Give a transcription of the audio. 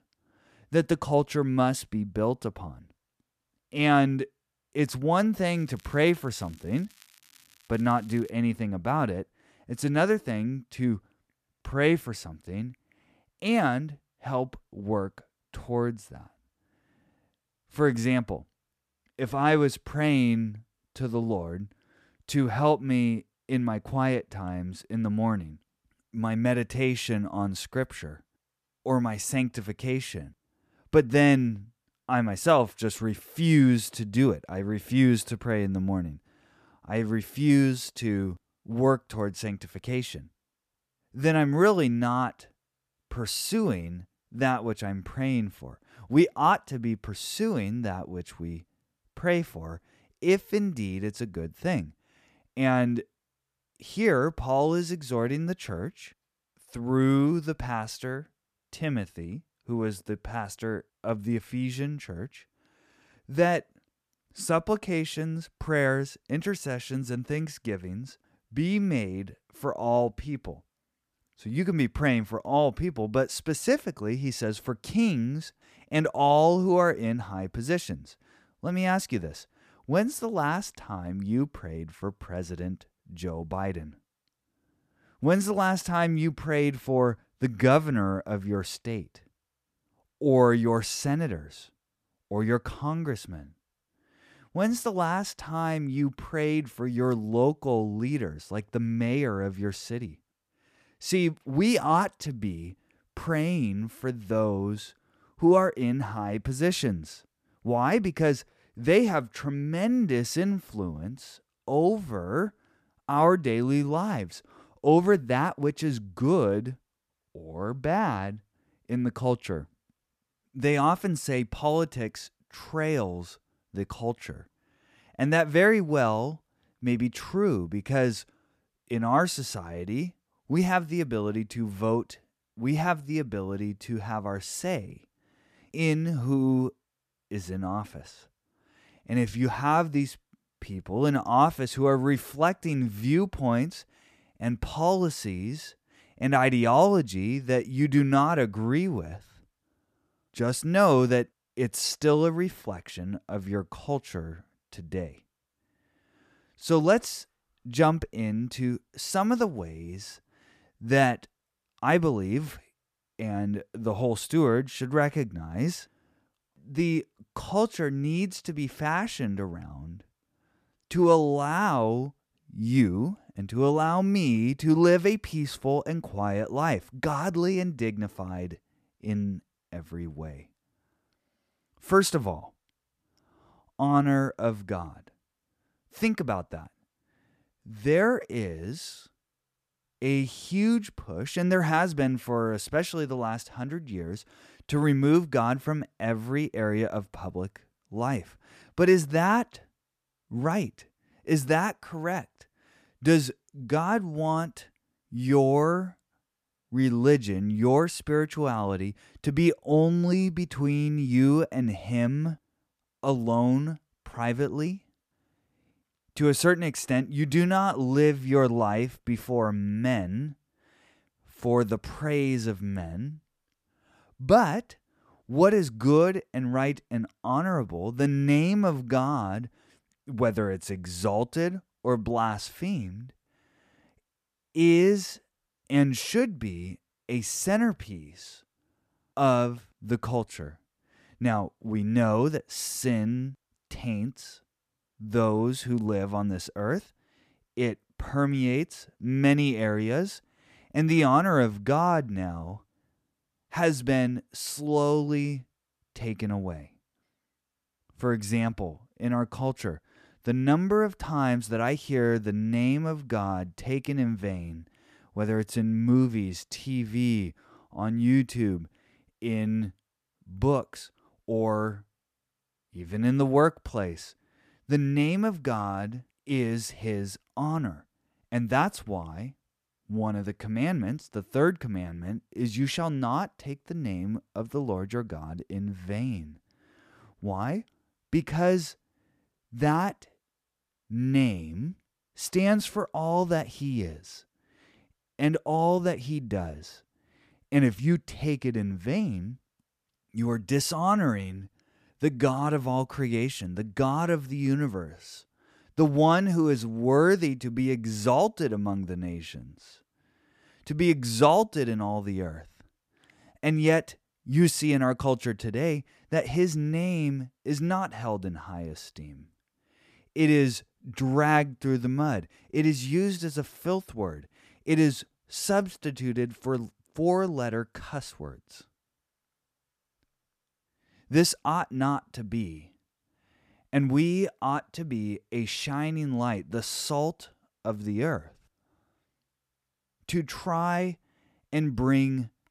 that the culture must be built upon. And it's one thing to pray for something, but not do anything about it. It's another thing to pray for something and help work towards that. For example, if I was praying to the Lord to help me in my quiet times in the morning, my meditation on scripture, or my sanctification, but then i myself just refuse to do it i refuse to pray in the morning i refuse to work toward sanctification then i'm really not pursuing that which i'm praying for we ought to be pursuing that which we pray for if indeed it's a good thing. and here paul is exhorting the church through the pastor timothy who was the pastor. Of the Ephesian church, that supplications, prayers, intercessions, and thanksgivings be made for all people. So you can be praying for all people, but specifically, he says, for kings and all who are in high positions. Let me ask you this When's the last time you prayed for President Joe Biden? When's the last time you prayed for the governor of your state? Or your senators, or your congressmen? When's the last time you prayed for your local leaders, like the mayor of your city? See, we ought to be praying for those who are in high positions. Why? Because they have tremendous influence over our daily lives, over that which is good or bad in the culture. They often say politics trails the culture. And that very well may be true because in our society, we have the ability to vote. We have the ability to have our say in who is in office. And if you have these people in office who are reflecting viewpoints and policies and ideology that you do not agree with, just know that it's still a reflection of your culture today so let's jump into some of the ways that i believe and the whole steward should recognize the culture needs to be fashioned around to allow you and to allow me to live a peaceful and quiet life godly and dignified in every way. First of all, honor of God. Think about that. There is a huge push and there has been for especially the last 100 years to remove God from every area of public life. But is that right? Is that correct? Does God want your Religion, your spirituality, to be only between you and him alone privately? To a certain extent, you do not live your life before men for the praise of men. But what is good and right and honorable, the name of God, whether it's exalted or blasphemed, is. And should be a centerpiece of the culture. Now, we know that sin taints those who live on this earth. It permeates many areas, and the honor of God now has been slowly taken away. For example, in our culture, the number of times that I hear the name of God taken in vain. Whether it's in movies, TV, on YouTube, in books, or even in the workplace, the name of God is his honor. And that's why one of the commandments, the third commandment, is you shall not take the name of the Lord your God in vain. Why? Because that name stands for all that he is. And all that he does. And if you take it in vain, you are dishonoring the God of all creation, the God of the universe, the one who is worthy to be exalted among the nations, to be exalted in all the earth. And yet, you see in our culture today that his name is not held in high esteem, it is dragged through the mud, it is used as a filth word. It is substituted for four-letter cuss words. This ought not to be, and we ought to be a shining light, the salt of the earth, to try and bring